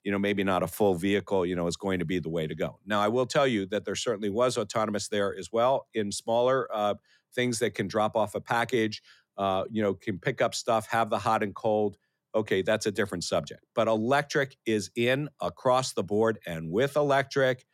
you know maybe not a full vehicle you know is going to be the way to go now i will tell you that there certainly was autonomous there as well in smaller uh, things that can drop off a package uh, you know can pick up stuff have the hot and cold okay that's a different subject but electric is in across the board and with electric